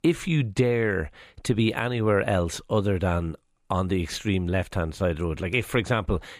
if you dare to be anywhere else other than on the extreme left hand side of the road, like if, for example,